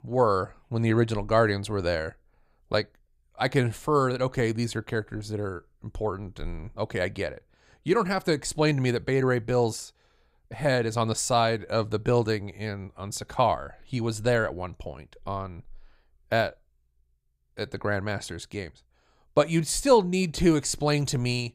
were when the original Guardians were there. Like, I can infer that okay, these are characters that are important and okay I get it. You don't have to explain to me that Beta Ray Bill's head is on the side of the building in on Sakar. He was there at one point on at at the Grandmaster's games. But you'd still need to explain to me